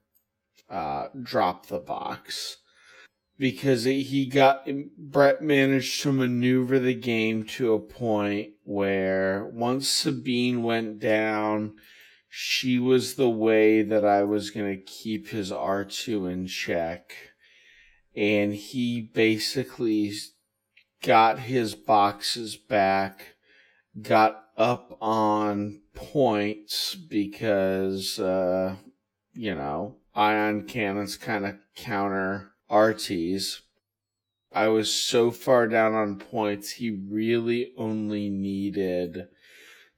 uh, drop the box, because he got Brett managed to maneuver the game to a point where once Sabine went down, she was the way that I was going to keep his R two in check, and he basically got his boxes back, got up on points because uh, you know ion cannons kind of counter R T S. I was so far down on points. He really only needed